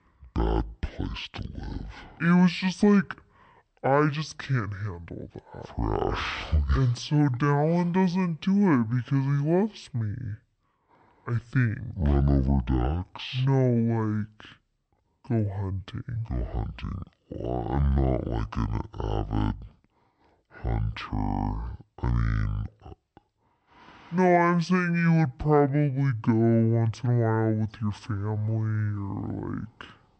Bad place to live. It was just like I just can't handle that for Ashley. and so Dallin doesn't do it because he loves me, I think. Run over ducks? No, like go hunting. Go hunting. Well, I'm not like an avid hunter. I mean, no, I'm saying you would probably go once in a while with your family or like,